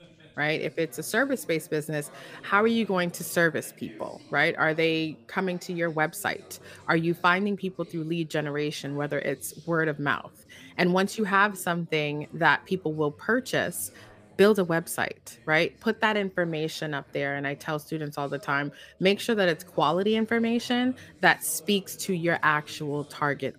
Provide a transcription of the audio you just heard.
Right. If it's a service based business, how are you going to service people? Right. Are they coming to your website? Are you finding people through lead generation, whether it's word of mouth? And once you have something that people will purchase, Build a website, right? Put that information up there. And I tell students all the time make sure that it's quality information that speaks to your actual target